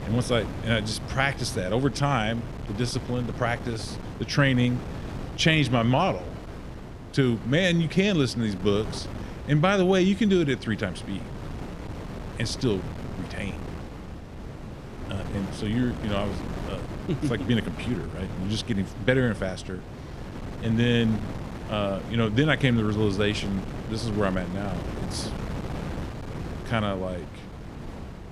And once I, and I just practiced that over time, the discipline, the practice, the training changed my model to man, you can listen to these books. And by the way, you can do it at three times speed and still retain. Uh, And so you're, you know, I was, uh it's like being a computer, right? And you're just getting better and faster. And then, uh, you know, then I came to the realization this is where I'm at now. It's kind of like,